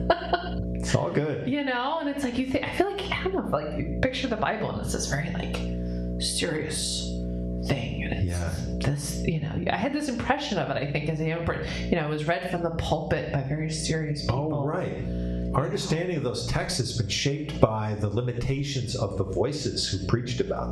It's all good, you know. And it's like you think. I feel like I don't know. If like you picture the Bible, and it's this very like serious thing. And it's yeah. This, you know, I had this impression of it. I think as a young person, you know, it was read from the pulpit by very serious people. Oh, right. You Our know? understanding of those texts has been shaped by the limitations of the voices who preached about